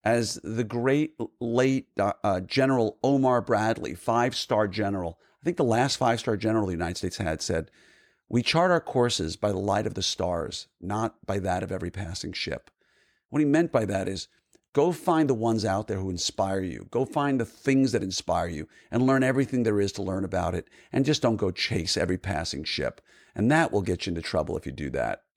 as the great late uh, General Omar Bradley, five star general. I think the last five star general the United States had said, we chart our courses by the light of the stars, not by that of every passing ship. What he meant by that is go find the ones out there who inspire you. Go find the things that inspire you and learn everything there is to learn about it. And just don't go chase every passing ship. And that will get you into trouble if you do that.